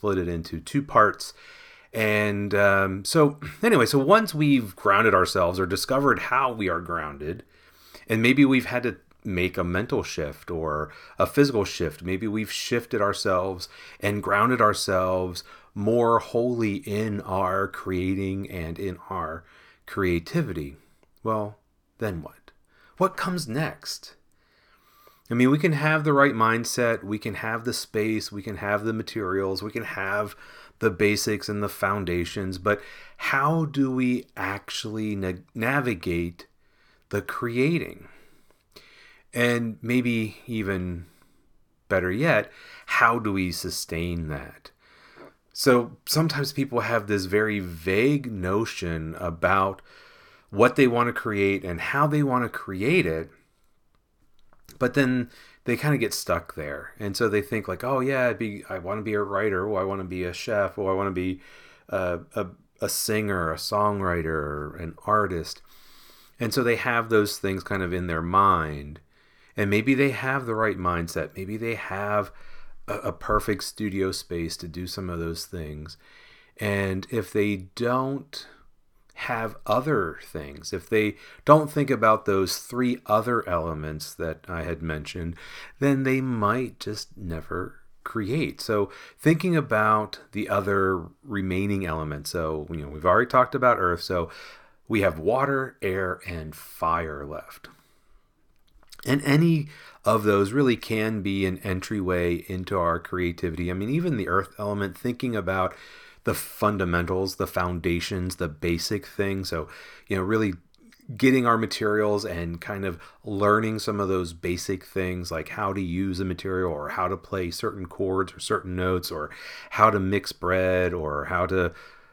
it into two parts and um, so anyway so once we've grounded ourselves or discovered how we are grounded and maybe we've had to Make a mental shift or a physical shift. Maybe we've shifted ourselves and grounded ourselves more wholly in our creating and in our creativity. Well, then what? What comes next? I mean, we can have the right mindset, we can have the space, we can have the materials, we can have the basics and the foundations, but how do we actually na- navigate the creating? And maybe even better yet, how do we sustain that? So sometimes people have this very vague notion about what they want to create and how they want to create it, but then they kind of get stuck there. And so they think, like, oh, yeah, it'd be, I want to be a writer, or oh, I want to be a chef, or oh, I want to be a, a, a singer, a songwriter, an artist. And so they have those things kind of in their mind. And maybe they have the right mindset. Maybe they have a, a perfect studio space to do some of those things. And if they don't have other things, if they don't think about those three other elements that I had mentioned, then they might just never create. So, thinking about the other remaining elements so, you know, we've already talked about Earth, so we have water, air, and fire left. And any of those really can be an entryway into our creativity. I mean, even the earth element, thinking about the fundamentals, the foundations, the basic things. So, you know, really getting our materials and kind of learning some of those basic things, like how to use a material or how to play certain chords or certain notes or how to mix bread or how to